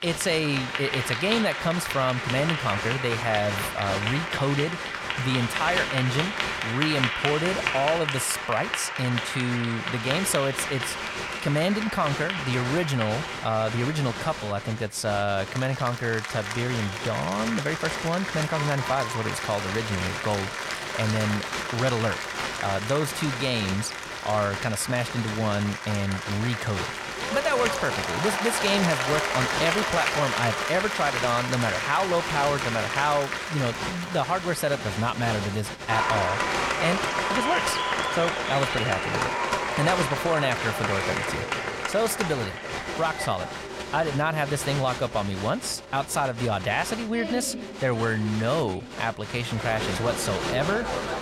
It's a it's a game that comes from Command and Conquer. They have uh, recoded the entire engine, re-imported all of the sprites into the game. So it's it's Command and Conquer, the original, uh, the original couple. I think that's uh, Command and Conquer: Tiberian Dawn, the very first one. Command and Conquer '95 is what it was called originally, or Gold, and then Red Alert. Uh, those two games are kind of smashed into one and recoded. But that works perfectly. This this game has worked on every platform I have ever tried it on, no matter how low powered, no matter how, you know, the hardware setup does not matter to this at all, and it just works. So, I was pretty happy with it. And that was before and after Fedora 32. So, stability, rock solid. I did not have this thing lock up on me once outside of the audacity weirdness. There were no application crashes whatsoever.